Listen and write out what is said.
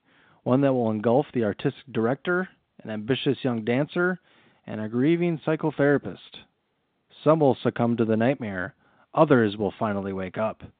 One that will engulf the artistic director An ambitious young dancer And a grieving psychotherapist Some will succumb to the nightmare Others will finally wake up